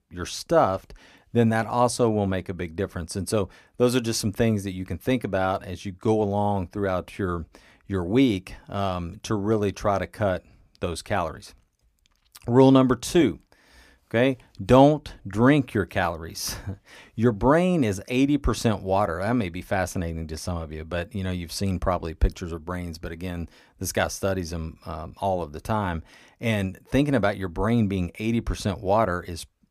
you're stuffed then that also will make a big difference, and so those are just some things that you can think about as you go along throughout your your week um, to really try to cut those calories. Rule number two, okay, don't drink your calories. Your brain is eighty percent water. That may be fascinating to some of you, but you know you've seen probably pictures of brains, but again, this guy studies them um, all of the time, and thinking about your brain being eighty percent water is